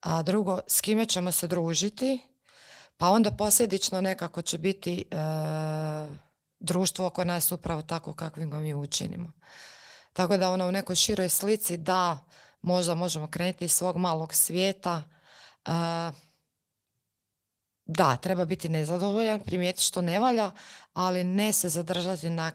a drugo s kime ćemo se družiti, pa onda posljedično nekako će biti e, društvo oko nas upravo tako kakvim ga mi učinimo. Tako da ono u nekoj široj slici da... Možda možemo krenuti iz svog malog svijeta. Da, treba biti nezadovoljan, primijeti što ne valja, ali ne se zadržati na